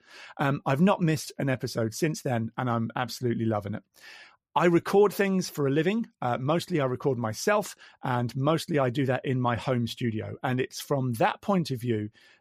Um, I've not missed an episode since then, and I'm absolutely loving it. I record things for a living. Uh, mostly I record myself, and mostly I do that in my home studio. And it's from that point of view